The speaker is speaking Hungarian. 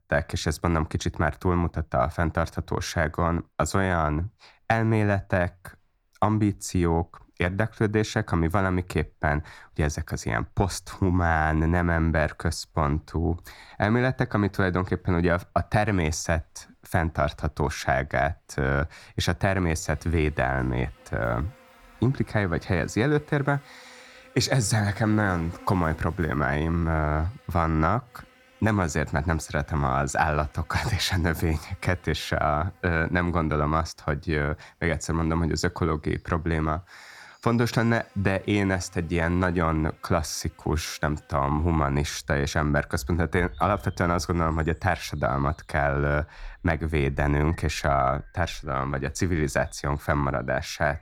és ez mondom kicsit már túlmutatta a fenntarthatóságon, az olyan elméletek, ambíciók, érdeklődések, ami valamiképpen ugye ezek az ilyen poszthumán, nem emberközpontú központú elméletek, ami tulajdonképpen ugye a természet fenntarthatóságát és a természet védelmét implikálja, vagy helyezi előtérbe, és ezzel nekem nagyon komoly problémáim vannak, nem azért, mert nem szeretem az állatokat és a növényeket, és a, ö, nem gondolom azt, hogy, ö, még egyszer mondom, hogy az ökológiai probléma fontos lenne, de én ezt egy ilyen nagyon klasszikus, nem tudom, humanista és emberközpont, tehát én alapvetően azt gondolom, hogy a társadalmat kell megvédenünk, és a társadalom vagy a civilizációnk